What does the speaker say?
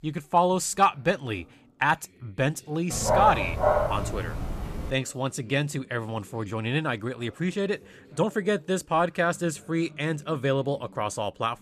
You could follow Scott Bentley at Bentley Scotty on Twitter. Thanks once again to everyone for joining in. I greatly appreciate it. Don't forget this podcast is free and available across all